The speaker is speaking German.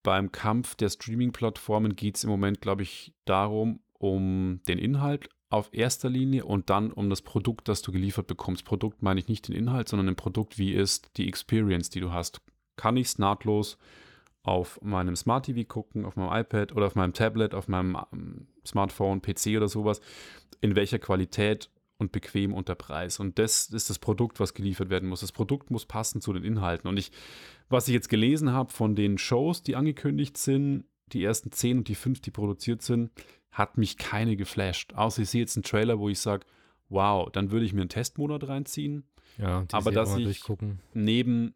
beim Kampf der Streaming-Plattformen geht es im Moment glaube ich darum, um den Inhalt auf erster Linie und dann um das Produkt, das du geliefert bekommst. Produkt meine ich nicht den Inhalt, sondern ein Produkt, wie ist die Experience, die du hast. Kann ich es nahtlos auf meinem Smart TV gucken, auf meinem iPad oder auf meinem Tablet, auf meinem Smartphone, PC oder sowas, in welcher Qualität und bequem unter Preis. Und das ist das Produkt, was geliefert werden muss. Das Produkt muss passen zu den Inhalten. Und ich, was ich jetzt gelesen habe von den Shows, die angekündigt sind, die ersten zehn und die fünf, die produziert sind, hat mich keine geflasht. Außer ich sehe jetzt einen Trailer, wo ich sage, wow, dann würde ich mir einen Testmonat reinziehen. Ja, die aber die sehen dass aber ich neben